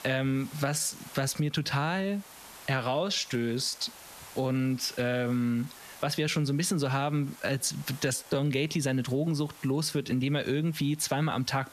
was, was mir total herausstößt und ähm, was wir schon so ein bisschen so haben, als dass Don Gately seine Drogensucht los wird, indem er irgendwie zweimal am Tag